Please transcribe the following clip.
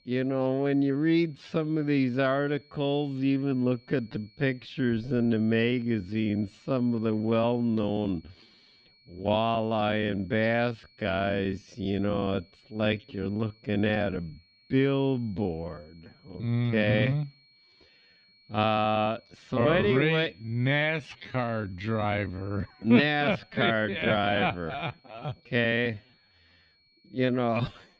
you know, when you read some of these articles, even look at the pictures in the magazines, some of the well known walleye and bass guys, you know, it's like you're looking at a billboard. Okay. Mm-hmm. Uh, so a anyway, NASCAR driver. NASCAR yeah. driver. Okay. You know,